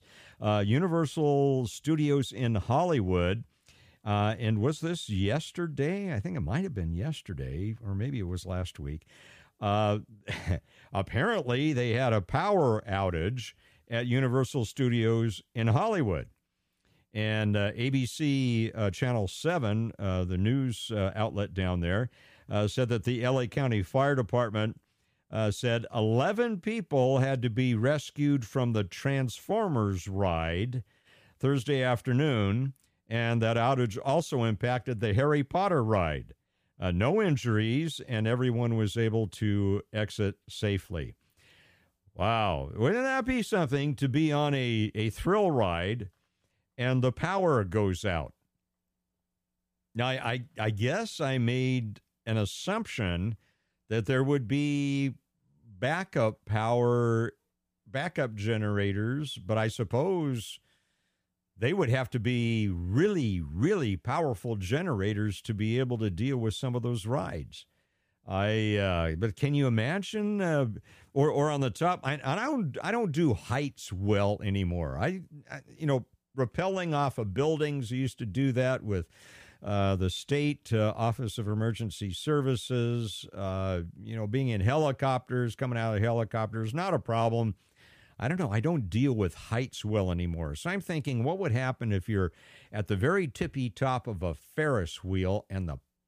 Uh, Universal Studios in Hollywood. Uh, and was this yesterday? I think it might have been yesterday or maybe it was last week. Uh, apparently, they had a power outage at Universal Studios in Hollywood. And uh, ABC uh, Channel 7, uh, the news uh, outlet down there, uh, said that the LA County Fire Department uh, said 11 people had to be rescued from the Transformers ride Thursday afternoon. And that outage also impacted the Harry Potter ride. Uh, no injuries, and everyone was able to exit safely. Wow. Wouldn't that be something to be on a, a thrill ride? and the power goes out now I, I, I guess i made an assumption that there would be backup power backup generators but i suppose they would have to be really really powerful generators to be able to deal with some of those rides i uh, but can you imagine uh, or or on the top I, I don't i don't do heights well anymore i, I you know Repelling off of buildings, you used to do that with uh, the state uh, Office of Emergency Services. Uh, you know, being in helicopters, coming out of helicopters, not a problem. I don't know. I don't deal with heights well anymore. So I'm thinking, what would happen if you're at the very tippy top of a Ferris wheel and the